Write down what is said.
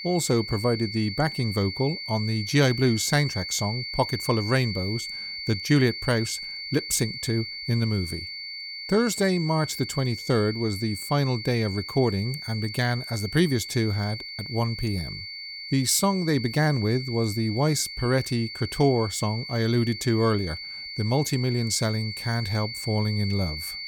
also provided the backing vocal on the G.I. Blues soundtrack song Pocket Full of Rainbows that Juliet Prouse lip-synced to in the movie. Thursday, March the 23rd was the final day of recording and began as the previous two had at 1 pm. The song they began with was the Weiss Peretti Cutour song I alluded to earlier: the multi-million selling Can't Help Falling in Love.